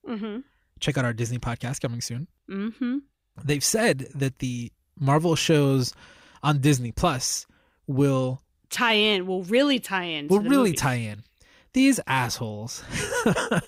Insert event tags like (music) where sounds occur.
Check out our Disney podcast coming soon. Mm-hmm. They've said that the Marvel shows on Disney Plus will tie in. Will really tie in. Will really movies. tie in. These assholes. (laughs) mm-hmm.